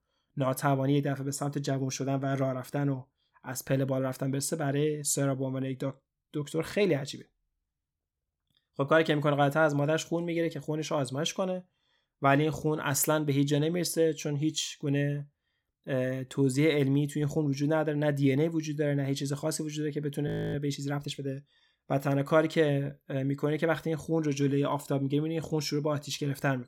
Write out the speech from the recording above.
ناتوانی یه دفعه به سمت جوان شدن و راه رفتن و از پله بالا رفتن برسه برای سرا به عنوان یک دک دکتر خیلی عجیبه خب کاری که میکنه قطعا از مادرش خون میگیره که خونش رو آزمایش کنه ولی این خون اصلا به هیچ جا نمیرسه چون هیچ گونه توضیح علمی توی خون وجود نداره نه, نه دی ای وجود داره نه هیچ چیز خاصی وجود داره که بتونه به چیزی رفتش بده و تنها کاری که میکنه که وقتی این خون رو جلوی آفتاب میگیره این خون شروع به آتیش گرفتن